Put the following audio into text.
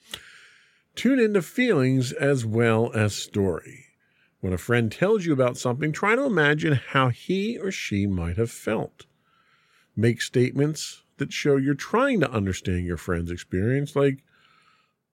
Tune into feelings as well as story. When a friend tells you about something, try to imagine how he or she might have felt. Make statements that show you're trying to understand your friend's experience, like,